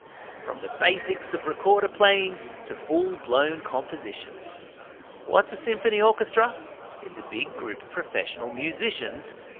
from the basics of recorder playing to full blown compositions. What's a symphony orchestra? It's a big group of professional musicians